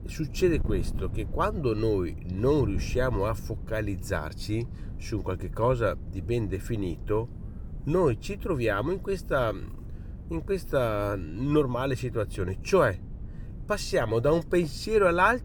succede questo, che quando noi non riusciamo a focalizzarci su qualcosa di ben definito, noi ci troviamo in questa, in questa normale situazione, cioè... Passiamo da un pensiero